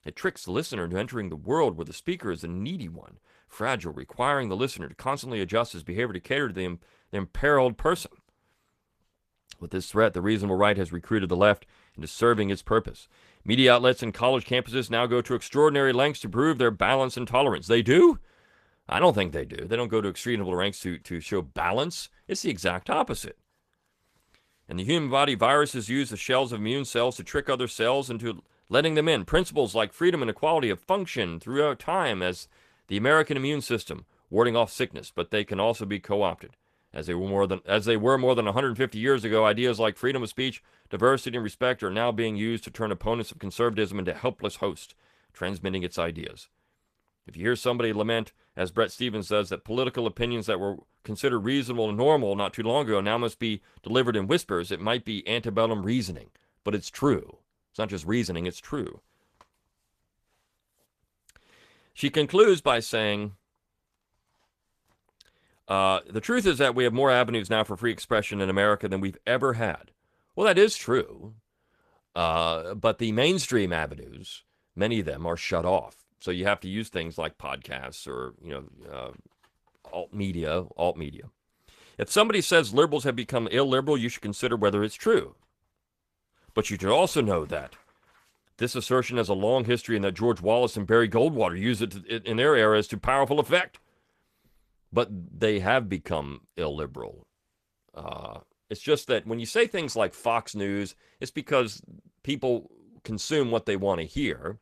It tricks the listener into entering the world where the speaker is a needy one, fragile, requiring the listener to constantly adjust his behavior to cater to the, Im- the imperiled person. With this threat, the reasonable right has recruited the left into serving its purpose. Media outlets and college campuses now go to extraordinary lengths to prove their balance and tolerance. They do? I don't think they do. They don't go to extreme ranks to, to show balance. It's the exact opposite. In the human body, viruses use the shells of immune cells to trick other cells into letting them in. Principles like freedom and equality of function throughout time, as the American immune system warding off sickness, but they can also be co opted. As, as they were more than 150 years ago, ideas like freedom of speech, diversity, and respect are now being used to turn opponents of conservatism into helpless hosts, transmitting its ideas. If you hear somebody lament, as Brett Stevens says, that political opinions that were considered reasonable and normal not too long ago now must be delivered in whispers, it might be antebellum reasoning. But it's true. It's not just reasoning, it's true. She concludes by saying uh, The truth is that we have more avenues now for free expression in America than we've ever had. Well, that is true. Uh, but the mainstream avenues, many of them, are shut off. So you have to use things like podcasts or you know uh, alt media, alt media. If somebody says liberals have become illiberal, you should consider whether it's true. But you should also know that this assertion has a long history, and that George Wallace and Barry Goldwater used it to, in their eras to powerful effect. But they have become illiberal. Uh, it's just that when you say things like Fox News, it's because people consume what they want to hear